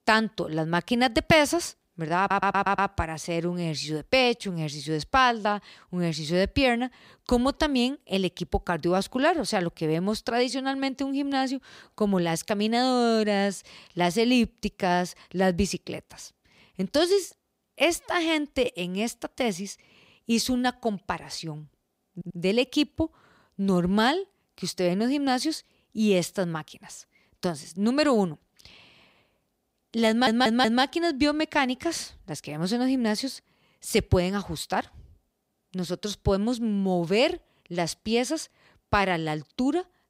Tanto las máquinas de pesas, ¿verdad? Para hacer un ejercicio de pecho, un ejercicio de espalda, un ejercicio de pierna, como también el equipo cardiovascular, o sea, lo que vemos tradicionalmente en un gimnasio, como las caminadoras, las elípticas, las bicicletas. Entonces... Esta gente en esta tesis hizo una comparación del equipo normal que usted ve en los gimnasios y estas máquinas. Entonces, número uno, las máquinas biomecánicas, las que vemos en los gimnasios, se pueden ajustar. Nosotros podemos mover las piezas para la altura